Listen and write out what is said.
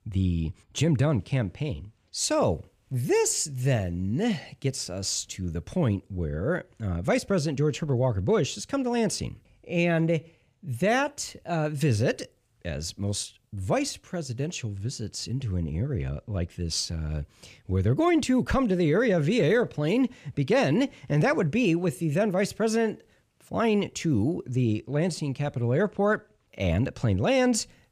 the Jim Dunn campaign. So this then gets us to the point where uh, Vice President George Herbert Walker Bush has come to Lansing, and. That uh, visit, as most vice presidential visits into an area like this, uh, where they're going to come to the area via airplane, begin, and that would be with the then vice president flying to the Lansing Capital Airport, and plane lands.